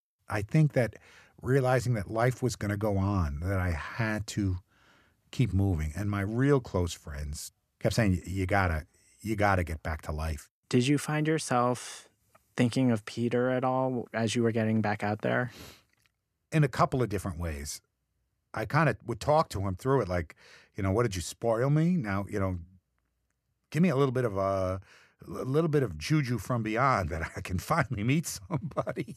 I think that realizing that life was gonna go on, that I had to keep moving. And my real close friends kept saying, You gotta, you gotta get back to life. Did you find yourself thinking of Peter at all as you were getting back out there? In a couple of different ways i kind of would talk to him through it like you know what did you spoil me now you know give me a little bit of uh, a little bit of juju from beyond that i can finally meet somebody